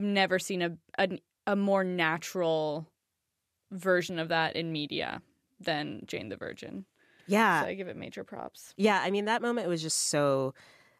never seen a, a a more natural version of that in media than Jane the Virgin. Yeah. So I give it major props. Yeah. I mean, that moment was just so,